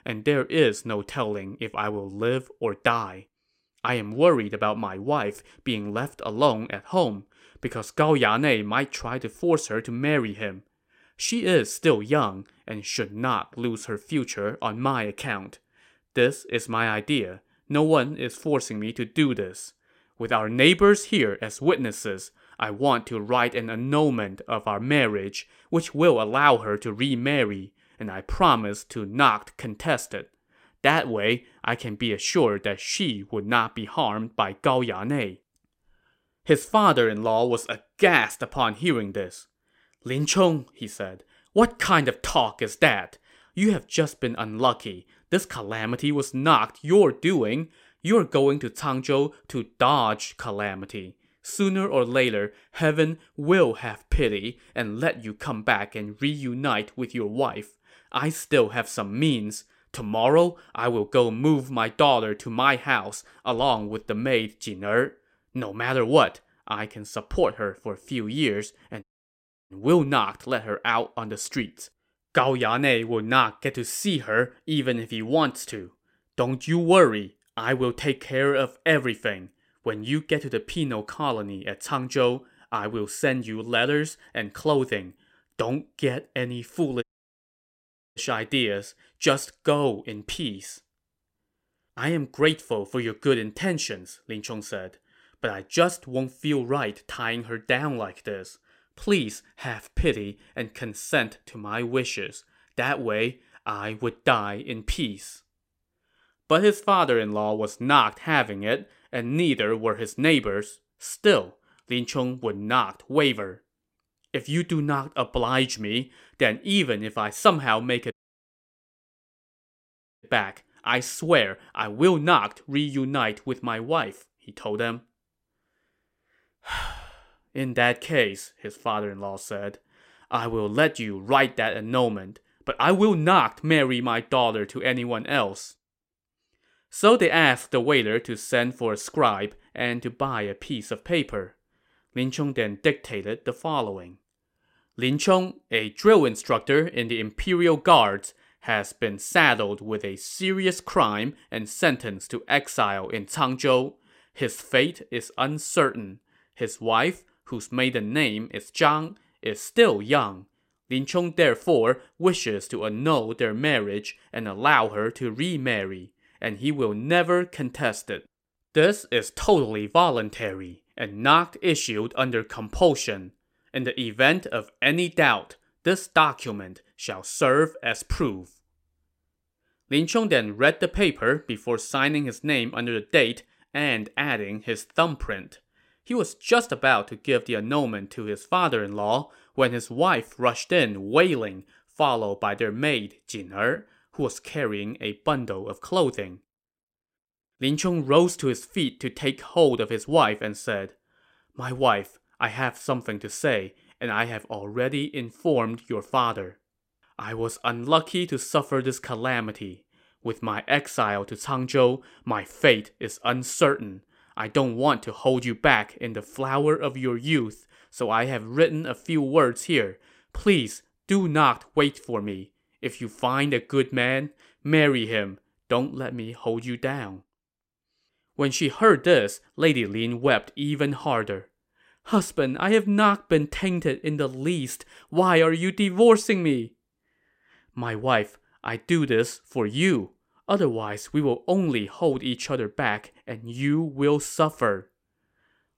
and there is no telling if I will live or die. I am worried about my wife being left alone at home, because Gao Yanei might try to force her to marry him. She is still young and should not lose her future on my account. This is my idea, no one is forcing me to do this. With our neighbors here as witnesses, I want to write an annulment of our marriage, which will allow her to remarry, and I promise to not contest it. That way, I can be assured that she would not be harmed by Gao Yanei. His father-in-law was aghast upon hearing this. Lin Chong, he said, "What kind of talk is that? You have just been unlucky. This calamity was not your doing. You are going to Cangzhou to dodge calamity. Sooner or later, Heaven will have pity and let you come back and reunite with your wife. I still have some means." Tomorrow, I will go move my daughter to my house along with the maid Jin'er. No matter what, I can support her for a few years and will not let her out on the streets. Gao Yanei will not get to see her even if he wants to. Don't you worry, I will take care of everything. When you get to the penal colony at Changzhou, I will send you letters and clothing. Don't get any foolish ideas, just go in peace. I am grateful for your good intentions, Lin Chong said. But I just won't feel right tying her down like this. Please have pity and consent to my wishes. That way, I would die in peace. But his father-in-law was not having it, and neither were his neighbors. Still, Lin Chong would not waver. If you do not oblige me, then even if I somehow make it back. I swear I will not reunite with my wife," he told them. in that case," his father-in-law said, "I will let you write that annulment, but I will not marry my daughter to anyone else." So they asked the waiter to send for a scribe and to buy a piece of paper. Lin Chong then dictated the following: "Lin Chong, a drill instructor in the Imperial Guards." Has been saddled with a serious crime and sentenced to exile in Changzhou. His fate is uncertain. His wife, whose maiden name is Zhang, is still young. Lin Chung therefore wishes to annul their marriage and allow her to remarry, and he will never contest it. This is totally voluntary and not issued under compulsion. In the event of any doubt, this document shall serve as proof. Lin Chong then read the paper before signing his name under the date and adding his thumbprint. He was just about to give the annulment to his father-in-law when his wife rushed in wailing, followed by their maid Jin'er, who was carrying a bundle of clothing. Lin Chong rose to his feet to take hold of his wife and said, My wife, I have something to say, and I have already informed your father. I was unlucky to suffer this calamity. With my exile to Changzhou, my fate is uncertain. I don't want to hold you back in the flower of your youth, so I have written a few words here. Please do not wait for me. If you find a good man, marry him. Don't let me hold you down. When she heard this, Lady Lin wept even harder. "Husband, I have not been tainted in the least. Why are you divorcing me?" My wife, I do this for you. Otherwise, we will only hold each other back and you will suffer.